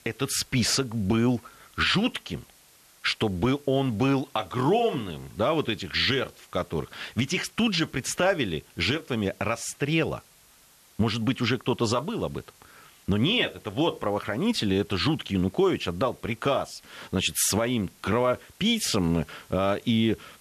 этот список был жутким чтобы он был огромным, да, вот этих жертв которых. Ведь их тут же представили жертвами расстрела. Может быть, уже кто-то забыл об этом. Но нет, это вот правоохранители, это жуткий Янукович отдал приказ значит, своим кровопийцам и